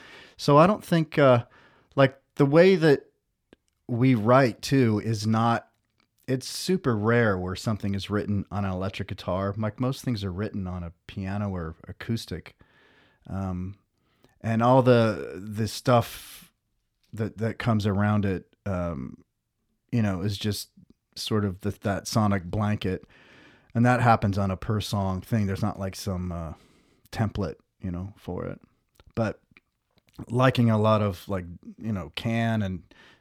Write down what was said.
So, I don't think, uh, like the way that we write too is not it's super rare where something is written on an electric guitar. Like most things are written on a piano or acoustic. Um, and all the, the stuff that, that comes around it, um, you know, is just sort of that, that sonic blanket. And that happens on a per song thing. There's not like some uh, template, you know, for it, but liking a lot of like, you know, can, and